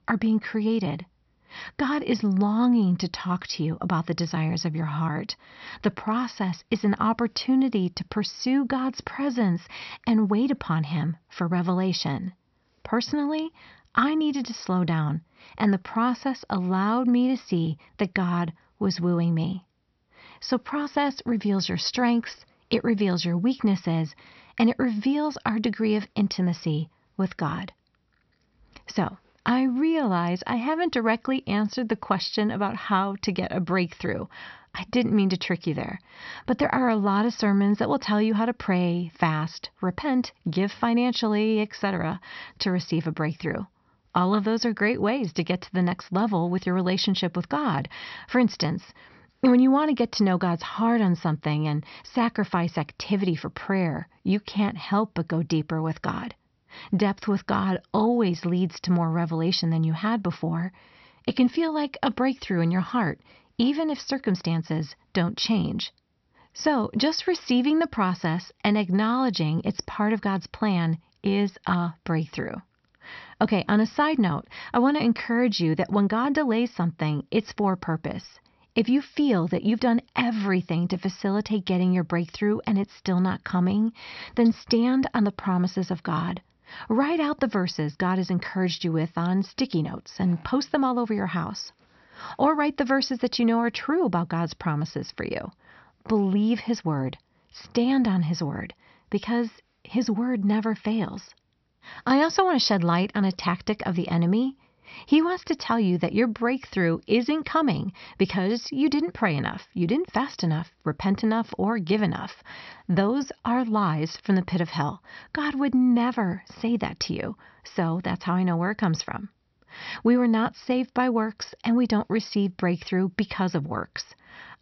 are being created. God is longing to talk to you about the desires of your heart. The process is an opportunity to pursue God's presence and wait upon Him for revelation. Personally, I needed to slow down, and the process allowed me to see that God was wooing me. So process reveals your strengths, it reveals your weaknesses, and it reveals our degree of intimacy with God. So, I realize I haven't directly answered the question about how to get a breakthrough. I didn't mean to trick you there. But there are a lot of sermons that will tell you how to pray fast, repent, give financially, etc. to receive a breakthrough. All of those are great ways to get to the next level with your relationship with God. For instance, when you want to get to know God's heart on something and sacrifice activity for prayer, you can't help but go deeper with God. Depth with God always leads to more revelation than you had before. It can feel like a breakthrough in your heart even if circumstances don't change. So, just receiving the process and acknowledging it's part of God's plan is a breakthrough. Okay, on a side note, I want to encourage you that when God delays something, it's for a purpose. If you feel that you've done everything to facilitate getting your breakthrough and it's still not coming, then stand on the promises of God. Write out the verses God has encouraged you with on sticky notes and post them all over your house. Or write the verses that you know are true about God's promises for you. Believe His word. Stand on His word, because His word never fails. I also want to shed light on a tactic of the enemy. He wants to tell you that your breakthrough isn't coming because you didn't pray enough, you didn't fast enough, repent enough, or give enough. Those are lies from the pit of hell. God would never say that to you. So that's how I know where it comes from. We were not saved by works, and we don't receive breakthrough because of works.